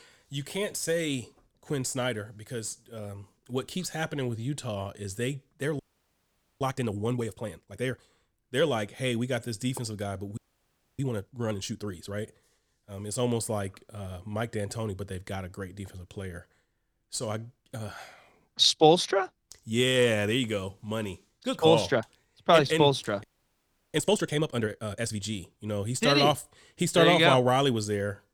you can't say Quinn Snyder because um, what keeps happening with Utah is they they're locked in the one way of playing. Like they're they're like, hey, we got this defensive guy, but we want to run and shoot threes, right? Um, it's almost like uh, Mike D'Antoni, but they've got a great defensive player. So I, uh, Spolstra? Yeah, there you go. Money. Good Spolstra. call probably spolstra and, and spolstra came up under uh svg you know he started he, off he started off go. while riley was there